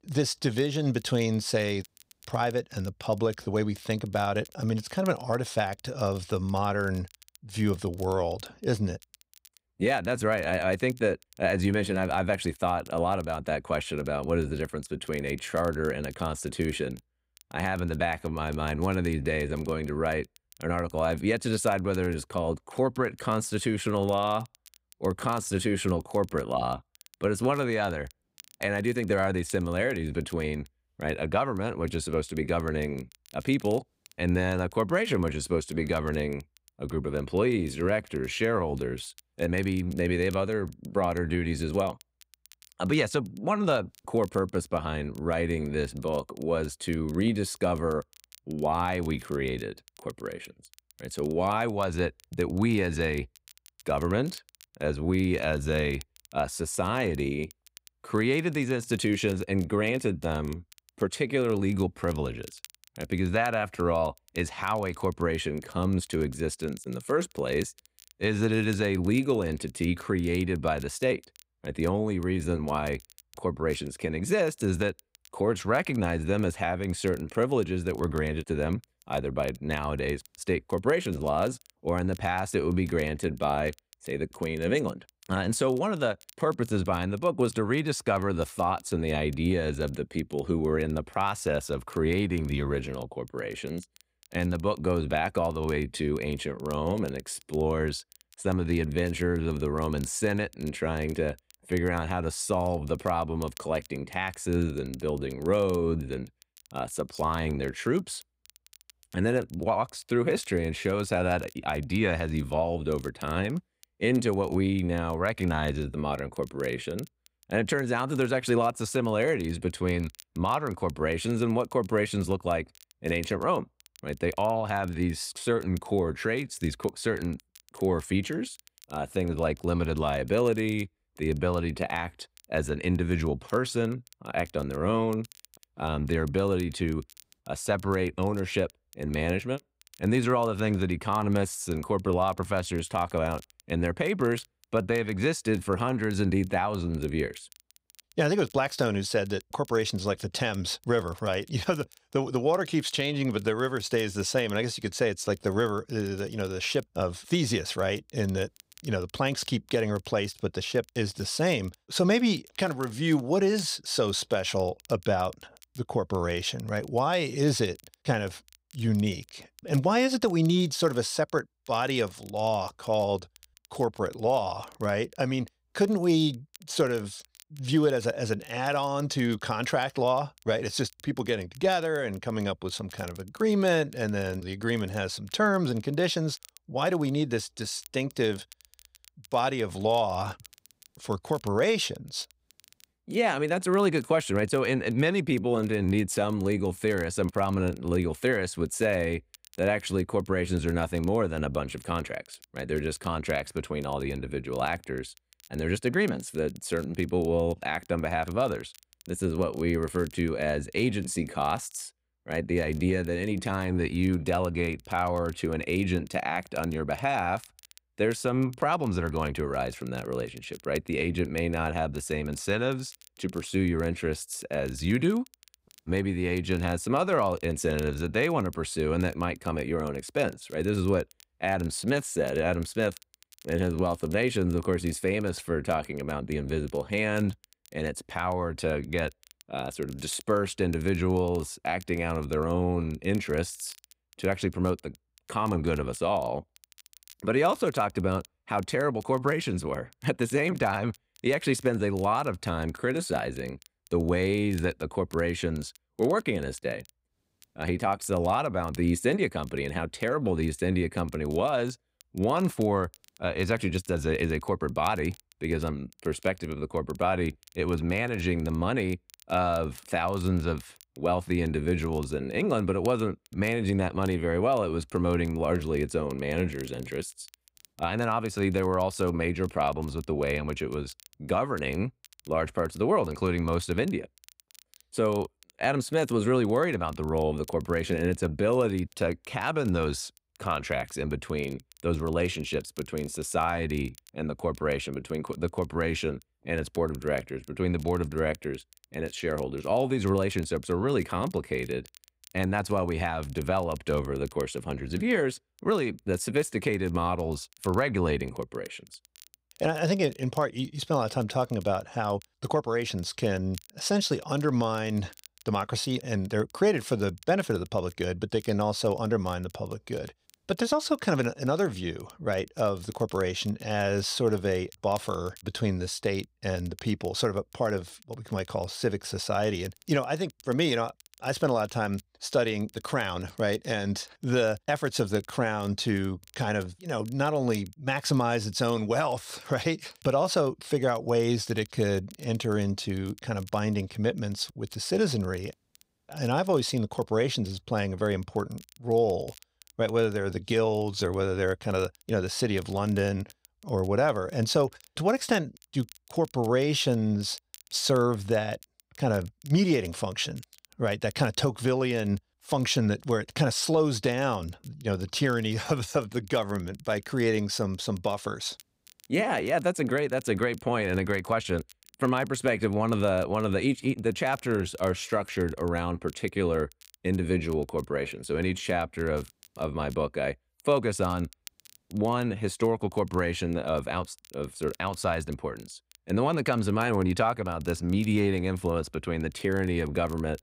this division between, say, private and the public, the way we think about it, I mean, it's kind of an artifact of the modern view of the world, isn't it? Yeah, that's right. I, I think that, as you mentioned, I've, I've actually thought a lot about that question about what is the difference between a charter and a constitution. I have in the back of my mind, one of these days, I'm going to write an article. I've yet to decide whether it is called Corporate Constitutional Law or constitutional corporate law but it's one or the other and i do think there are these similarities between right a government which is supposed to be governing a people and then a corporation which is supposed to be governing a group of employees directors shareholders and maybe maybe they have other broader duties as well uh, but yeah so one of the core purpose behind writing this book was to rediscover why we created corporations right so why was it that we as a government as we as a, a society created these institutions and granted them particular legal privileges, right? Because that, after all, is how a corporation comes to existence in the first place, is that it is a legal entity created by the state. Right? The only reason why corporations can exist is that courts recognize them as having certain privileges that were granted to them, either by nowadays state corporations laws, or in the past it would be granted by Say the Queen of England. Uh, and so, one of the purposes behind the book was to rediscover the thoughts and the ideas of the people who were in the process of creating the original corporations. And the book goes back all the way to ancient Rome and explores some of the adventures of the Roman Senate and trying to figure out how to solve the problem of collecting taxes and building roads and uh, supplying their troops. And then it walks through history and shows how that idea has evolved over time. Into what we now recognize as the modern corporation. And it turns out that there's actually lots of similarities between modern corporations and what corporations look like in ancient Rome, right? They all have these certain core traits, these co- certain core features, uh, things like limited liability, the ability to act as an individual person, uh, act on their own, um, their ability to uh, separate ownership and management. And these are all the things that economists and corporate law professors talk about. In their papers, but they have existed for hundreds indeed, thousands of years. Yeah, I think it was Blackstone who said that corporations are like the Thames River, right? You know, the, the the water keeps changing, but the river stays the same. And I guess you could say it's like the river, the, the, you know, the ship of Theseus, right? In that, you know, the planks keep getting replaced, but the ship is the same. So maybe kind of review what is so special about the corporation, right? Why is it kind of unique, and why is it that we need sort of a separate body of law called Corporate law, right? I mean, couldn't we sort of view it as, a, as an add on to contract law, right? It's just people getting together and coming up with some kind of agreement, and then the agreement has some terms and conditions. Why do we need this distinctive body of law for corporations? Yeah, I mean, that's a really good question, right? So, and in, in many people, and indeed some legal theorists, some prominent legal theorists would say, that actually, corporations are nothing more than a bunch of contracts, right? They're just contracts between all the individual actors, and they're just agreements that certain people will act on behalf of others. This is what we refer to as agency costs, right? The idea that anytime that you delegate power to an agent to act on your behalf, there's some problems that are going to arise from that relationship, right? The agent may not have the same incentives to pursue your interests as you do. Maybe the agent has some other incentives that they want to pursue and that might come at your own expense, right? This is what Adam Smith said. Adam Smith, in his Wealth of Nations, of course, he's famous for talking about the invisible hand and its power to get uh, sort of dispersed individuals acting out of their own interests to actually promote the common good of us all. But he also talked about how terrible corporations were. At the same time, he actually spends a lot of time criticizing. The ways that the corporations were working in this day. Uh, he talks a lot about the East India Company and how terrible the East India Company was. One, for uh, it's actually just as a, as a corporate body, because i perspective of the corporate body. It was managing the money of thousands of wealthy individuals in England, but it wasn't managing that money very well. It was promoting largely its own managers' interests. Uh, and then obviously, there were also major problems with the way in which it was governing. Large parts of the world, including most of India. So, Adam Smith was really worried about the role of the corporation and its ability to cabin those contracts in between those relationships between society and the corporation, between co- the corporation and its board of directors, between the board of directors and its shareholders. All of these relationships are really complicated. And that's why we have developed over the course of hundreds of years really the sophisticated models for regulating corporations and i think in part you spend a lot of time talking about how the corporations can essentially undermine democracy and they're created for the benefit of the public good but they can also undermine the public good but there's also kind of an, another view right of the corporation as sort of a buffer between the state and the people sort of a part of what we might call civic society and you know i think for me you know I spent a lot of time studying the crown, right? And the efforts of the crown to kind of, you know, not only maximize its own wealth, right? But also figure out ways that it could enter into kind of binding commitments with the citizenry. And I've always seen the corporations as playing a very important role, right? Whether they're the guilds or whether they're kind of, you know, the city of London or whatever. And so to what extent do corporations serve that kind of mediating function? Right? That kind of Tocquevillian function that, where it kind of slows down you know, the tyranny of, of the government by creating some, some buffers. Yeah, yeah. That's a, great, that's a great point and a great question. From my perspective, one of the, one of the, each, each, the chapters are structured around particular individual corporations. So in each chapter of, of my book, I focus on one historical corporation of, out, of sort of outsized importance. And the one that comes to mind when you talk about this mediating influence between the tyranny of government